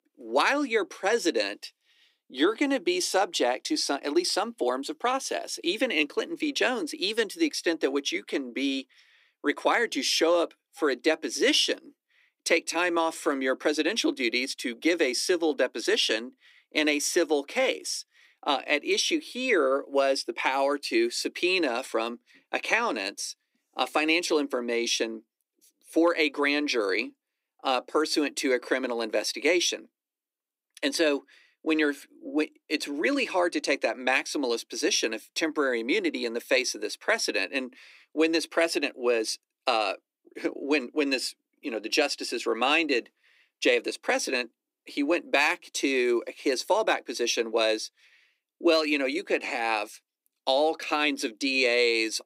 while you're president, you're going to be subject to some, at least some forms of process, even in Clinton v. Jones, even to the extent that which you can be required to show up for a deposition take time off from your presidential duties to give a civil deposition in a civil case uh, at issue here was the power to subpoena from accountants uh, financial information for a grand jury uh, pursuant to a criminal investigation and so when you're when, it's really hard to take that maximalist position of temporary immunity in the face of this precedent and when this precedent was, uh, when when this you know the justices reminded Jay of this precedent, he went back to his fallback position. Was well, you know, you could have all kinds of DAs